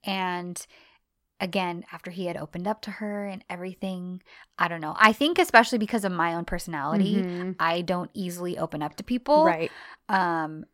And. Again after he had opened up to her and everything I don't know I think especially because of my own personality mm-hmm. I don't easily open up to people right um,